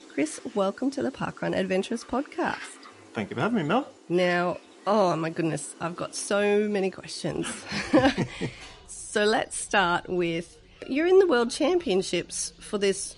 Chris, welcome to the Park Run podcast. Thank you for having me, Mel. Now, oh my goodness, I've got so many questions. So let's start with you're in the world championships for this